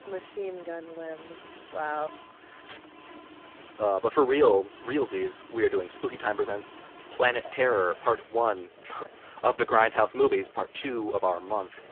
machine gun limbs wow uh, but for reels reelsies we are doing spooky time presents planet terror part one of the grindhouse movies part two of our month